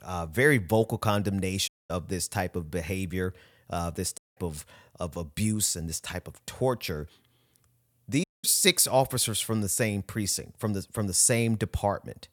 very vocal condemnations of this type of behavior, uh, this type of, of abuse and this type of torture, these were six officers from the same precinct, from the from the same department.